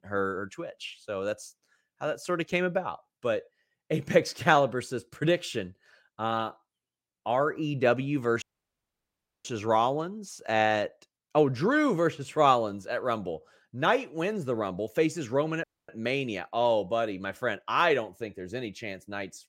her, her Twitch. So that's how that sort of came about. But Apex Caliber says prediction. Uh REW versus Rollins at oh Drew versus Rollins at Rumble. Knight wins the Rumble, faces Roman at Mania. Oh, buddy, my friend, I don't think there's any chance Knight's